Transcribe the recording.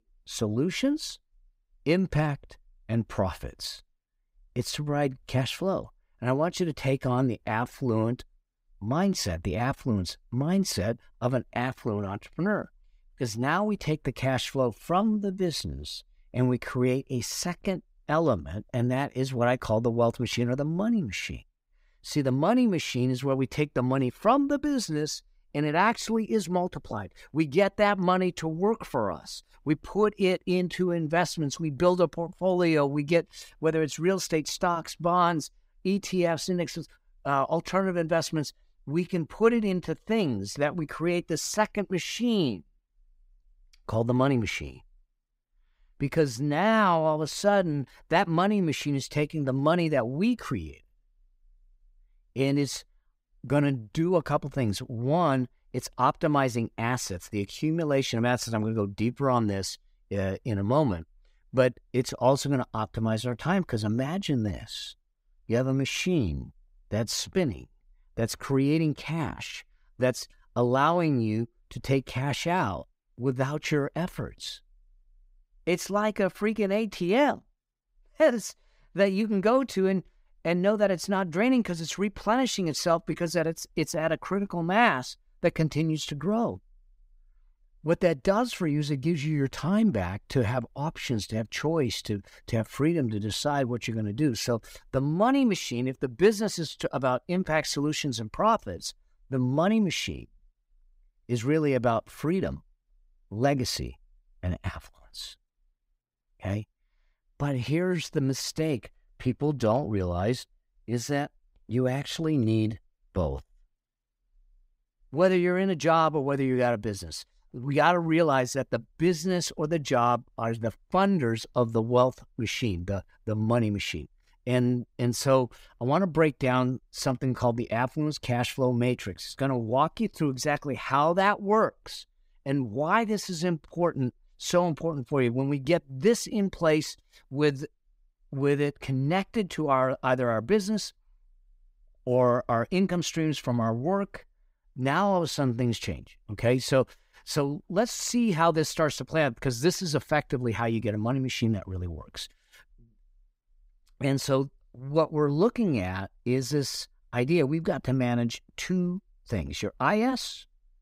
solutions, impact, and profits, it's to ride cash flow. And I want you to take on the affluent mindset, the affluence mindset of an affluent entrepreneur, because now we take the cash flow from the business. And we create a second element, and that is what I call the wealth machine or the money machine. See, the money machine is where we take the money from the business and it actually is multiplied. We get that money to work for us, we put it into investments, we build a portfolio, we get, whether it's real estate, stocks, bonds, ETFs, indexes, uh, alternative investments, we can put it into things that we create the second machine called the money machine. Because now all of a sudden, that money machine is taking the money that we create and it's going to do a couple things. One, it's optimizing assets, the accumulation of assets. I'm going to go deeper on this uh, in a moment, but it's also going to optimize our time. Because imagine this you have a machine that's spinning, that's creating cash, that's allowing you to take cash out without your efforts. It's like a freaking ATM it's, that you can go to and, and know that it's not draining because it's replenishing itself because that it's, it's at a critical mass that continues to grow. What that does for you is it gives you your time back to have options, to have choice, to, to have freedom to decide what you're going to do. So the money machine, if the business is to, about impact, solutions, and profits, the money machine is really about freedom, legacy, and affluence. Okay. But here's the mistake people don't realize is that you actually need both. Whether you're in a job or whether you got a business. We got to realize that the business or the job are the funders of the wealth machine, the, the money machine. And and so I want to break down something called the Affluence Cash Flow Matrix. It's going to walk you through exactly how that works and why this is important. So important for you. When we get this in place, with with it connected to our either our business or our income streams from our work, now all of a sudden things change. Okay, so so let's see how this starts to play out because this is effectively how you get a money machine that really works. And so what we're looking at is this idea: we've got to manage two things: your IS